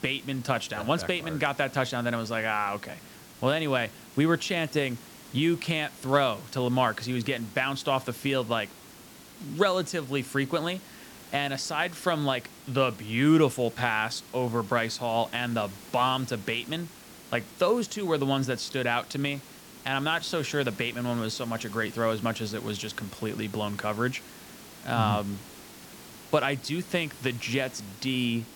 Bateman touchdown. Once Back Bateman hard. got that touchdown, then it was like, ah, okay. Well, anyway, we were chanting, "You can't throw to Lamar" because he was getting bounced off the field like. Relatively frequently. And aside from like the beautiful pass over Bryce Hall and the bomb to Bateman, like those two were the ones that stood out to me. And I'm not so sure the Bateman one was so much a great throw as much as it was just completely blown coverage. Mm-hmm. Um, but I do think the Jets D